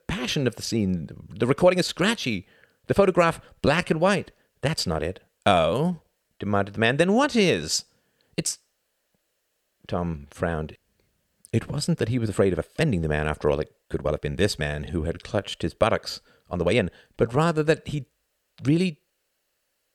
passion of the scene. The recording is scratchy. The photograph, black and white. That's not it. Oh, demanded the man. Then what is? It's. Tom frowned. It wasn't that he was afraid of offending the man, after all, it could well have been this man who had clutched his buttocks on the way in, but rather that he really